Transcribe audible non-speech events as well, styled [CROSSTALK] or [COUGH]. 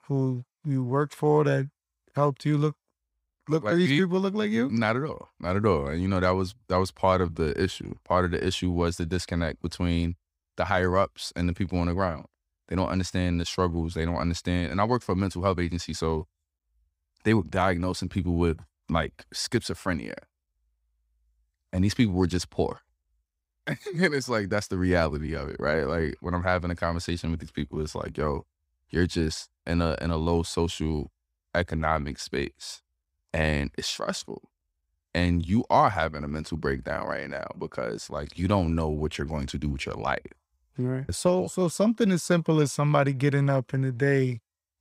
who you worked for that helped you look look like these you, people look like you? Not at all. Not at all. And you know, that was that was part of the issue. Part of the issue was the disconnect between the higher ups and the people on the ground. They don't understand the struggles. They don't understand and I work for a mental health agency so they were diagnosing people with like schizophrenia and these people were just poor [LAUGHS] and it's like that's the reality of it right like when i'm having a conversation with these people it's like yo you're just in a, in a low social economic space and it's stressful and you are having a mental breakdown right now because like you don't know what you're going to do with your life right so so something as simple as somebody getting up in the day